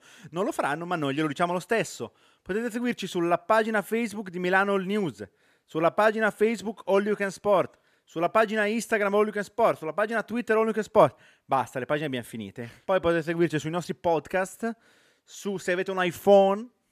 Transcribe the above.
non lo faranno. Ma noi glielo diciamo lo stesso. Potete seguirci sulla pagina Facebook di Milano All News, sulla pagina Facebook All You Can Sport, sulla pagina Instagram All You Can Sport, sulla pagina Twitter All You Can Sport. Basta, le pagine abbiamo finite. Poi potete seguirci sui nostri podcast, su se avete un iPhone.